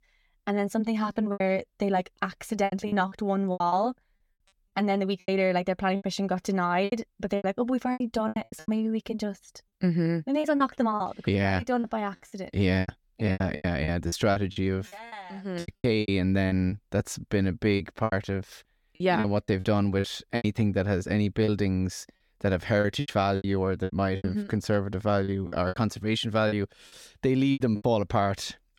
And then something happened where they like accidentally knocked one wall, and then a the week later, like their planning permission got denied. But they were like, "Oh, we've already done it, so maybe we can just mm-hmm. and they' knock them all." Because yeah, we've really done it by accident. Yeah, like, yeah, yeah, yeah. The strategy of yeah. mm-hmm. decay, and then that's been a big part of yeah. you know what they've done with anything that has any buildings that have heritage value or that might have mm-hmm. conservative value or conservation value. They leave them fall apart.